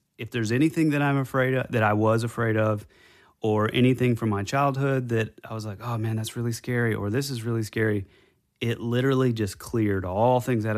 If there's anything that I'm afraid of, that I was afraid of, or anything from my childhood that I was like, "Oh man, that's really scary or this is really scary. It literally just cleared all things out